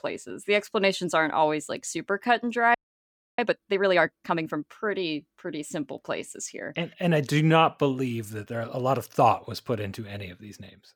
the explanations aren't always like super cut and dry but they really are coming from pretty pretty simple places here and, and i do not believe that there a lot of thought was put into any of these names